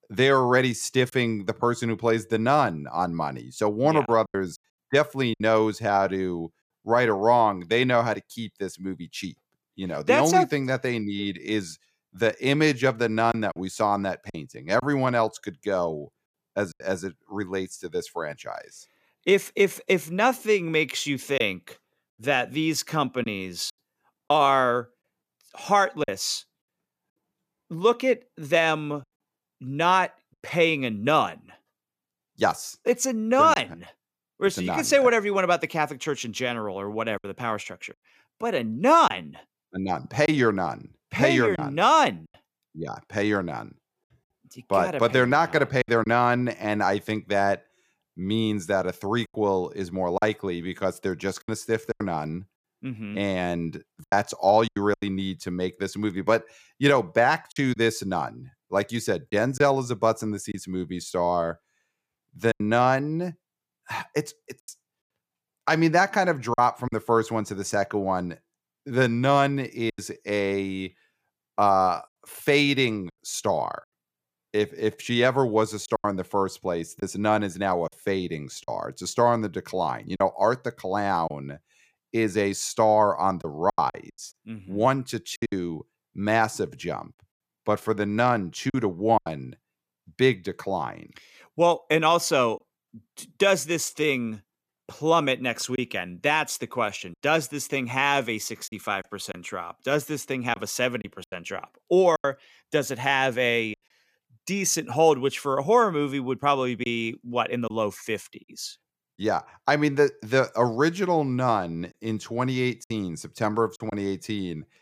they're already stiffing the person who plays the nun on money. So Warner yeah. Brothers definitely knows how to right or wrong. They know how to keep this movie cheap. You know, the That's only how- thing that they need is the image of the nun that we saw in that painting. Everyone else could go as as it relates to this franchise. If if if nothing makes you think that these companies are heartless, look at them not paying a nun. Yes, it's a nun. Or it's so a you nun, can say yeah. whatever you want about the Catholic Church in general or whatever the power structure, but a nun, a nun, pay your nun, pay, pay your, your nun. nun, yeah, pay your nun. You but but they're not going to pay their nun, and I think that means that a three quill is more likely because they're just going to stiff their nun mm-hmm. and that's all you really need to make this movie but you know back to this nun like you said denzel is a butts in the seats movie star the nun it's it's i mean that kind of drop from the first one to the second one the nun is a uh fading star if if she ever was a star in the first place, this nun is now a fading star. It's a star on the decline. You know, Art the Clown is a star on the rise. Mm-hmm. One to two, massive jump. But for the nun, two to one, big decline. Well, and also, does this thing plummet next weekend? That's the question. Does this thing have a 65% drop? Does this thing have a 70% drop? Or does it have a. Decent hold, which for a horror movie would probably be what in the low 50s. Yeah. I mean, the the original Nun in 2018, September of 2018,